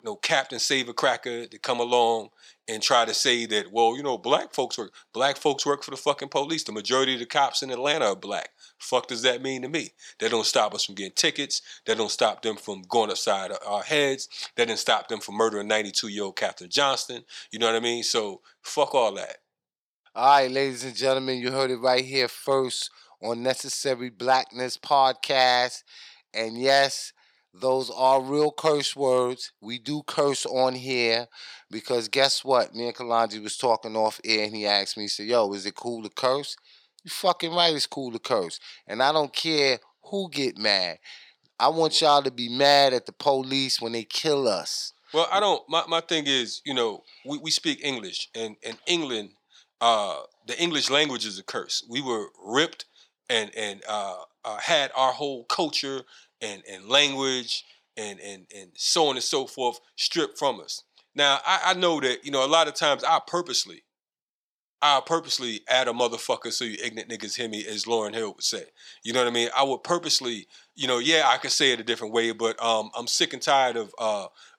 no, Captain Saver Cracker to come along and try to say that. Well, you know, black folks work. Black folks work for the fucking police. The majority of the cops in Atlanta are black. Fuck does that mean to me? That don't stop us from getting tickets. That don't stop them from going outside our heads. That didn't stop them from murdering ninety-two-year-old Captain Johnston. You know what I mean? So fuck all that. All right, ladies and gentlemen, you heard it right here first on Necessary Blackness podcast. And yes those are real curse words we do curse on here because guess what me and Kalonji was talking off air and he asked me so yo is it cool to curse you fucking right it's cool to curse and i don't care who get mad i want y'all to be mad at the police when they kill us well i don't my, my thing is you know we, we speak english and and england uh the english language is a curse we were ripped and and uh, uh had our whole culture and, and language and, and and so on and so forth stripped from us. Now I, I know that you know a lot of times I purposely I purposely add a motherfucker so you ignorant niggas hear me, as Lauren Hill would say. You know what I mean? I would purposely you know yeah I could say it a different way, but um, I'm sick and tired of